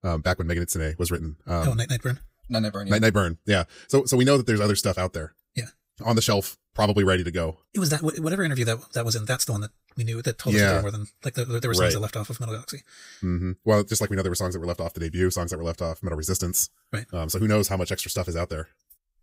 um, back when Megan was written? Um, oh, night night burn, night night burn. Yeah. Night night burn. Yeah. So so we know that there's other stuff out there. Yeah. On the shelf, probably ready to go. It was that whatever interview that that was in. That's the one that we knew that told us yeah. that there were more than like the, there were songs right. that left off of Metal Galaxy mm-hmm well, just like we know there were songs that were left off the debut, songs that were left off metal resistance right um so who knows how much extra stuff is out there?